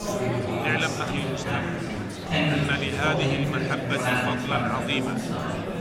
اعلم اخي المستمع ان لهذه المحبه فضلا عظيما